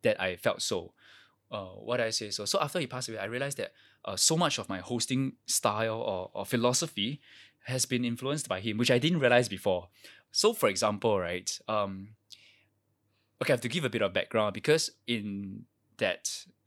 I felt so. Uh, what I say so. So, after he passed away, I realized that uh, so much of my hosting style or, or philosophy has been influenced by him, which I didn't realize before. So, for example, right, um, okay, I have to give a bit of background because in that